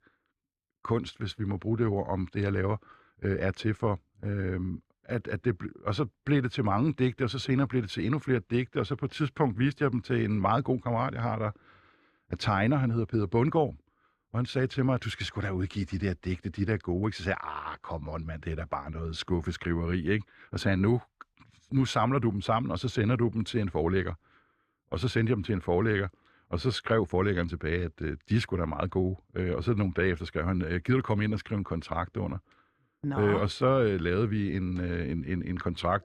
kunst, hvis vi må bruge det ord, om det jeg laver, øh, er til for. Øh, at, at det, og så blev det til mange digte, og så senere blev det til endnu flere digte. Og så på et tidspunkt viste jeg dem til en meget god kammerat, jeg har der, at tegner, han hedder Peter Bundgaard. Og han sagde til mig, at du skal sgu da udgive de der digte, de der gode. Ikke? Så sagde jeg, mand. det er da bare noget skuffeskriveri. Ikke? Og sagde han, nu, nu samler du dem sammen, og så sender du dem til en forlægger. Og så sendte jeg dem til en forlægger, og så skrev forlæggeren tilbage, at de skulle sgu da meget gode. Og så nogle dage efter skrev han, at gider du komme ind og skrive en kontrakt under. No. Og så lavede vi en, en, en, en